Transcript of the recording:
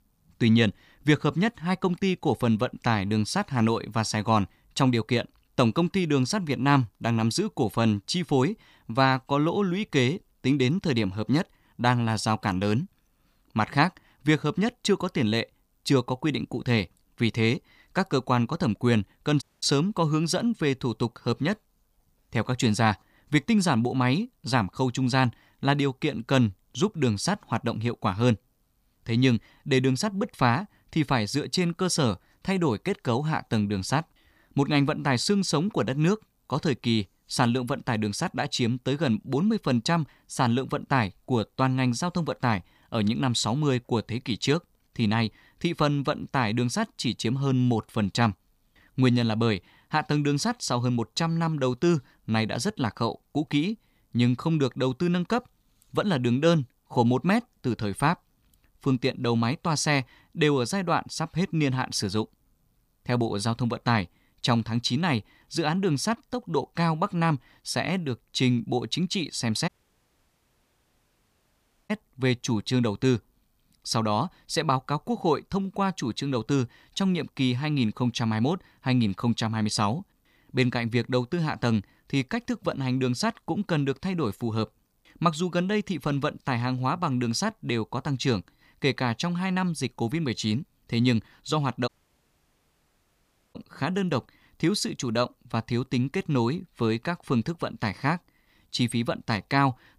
Tuy nhiên, việc hợp nhất hai công ty cổ phần vận tải đường sắt Hà Nội và Sài Gòn trong điều kiện tổng công ty đường sắt việt nam đang nắm giữ cổ phần chi phối và có lỗ lũy kế tính đến thời điểm hợp nhất đang là giao cản lớn mặt khác việc hợp nhất chưa có tiền lệ chưa có quy định cụ thể vì thế các cơ quan có thẩm quyền cần sớm có hướng dẫn về thủ tục hợp nhất theo các chuyên gia việc tinh giản bộ máy giảm khâu trung gian là điều kiện cần giúp đường sắt hoạt động hiệu quả hơn thế nhưng để đường sắt bứt phá thì phải dựa trên cơ sở thay đổi kết cấu hạ tầng đường sắt một ngành vận tải xương sống của đất nước, có thời kỳ sản lượng vận tải đường sắt đã chiếm tới gần 40% sản lượng vận tải của toàn ngành giao thông vận tải ở những năm 60 của thế kỷ trước, thì nay thị phần vận tải đường sắt chỉ chiếm hơn 1%. Nguyên nhân là bởi hạ tầng đường sắt sau hơn 100 năm đầu tư này đã rất lạc hậu, cũ kỹ, nhưng không được đầu tư nâng cấp, vẫn là đường đơn, khổ 1 mét từ thời Pháp. Phương tiện đầu máy toa xe đều ở giai đoạn sắp hết niên hạn sử dụng. Theo Bộ Giao thông Vận tải, trong tháng 9 này, dự án đường sắt tốc độ cao Bắc Nam sẽ được trình Bộ Chính trị xem xét về chủ trương đầu tư. Sau đó, sẽ báo cáo Quốc hội thông qua chủ trương đầu tư trong nhiệm kỳ 2021-2026. Bên cạnh việc đầu tư hạ tầng thì cách thức vận hành đường sắt cũng cần được thay đổi phù hợp. Mặc dù gần đây thị phần vận tải hàng hóa bằng đường sắt đều có tăng trưởng, kể cả trong 2 năm dịch Covid-19, thế nhưng do hoạt động khá đơn độc thiếu sự chủ động và thiếu tính kết nối với các phương thức vận tải khác, chi phí vận tải cao,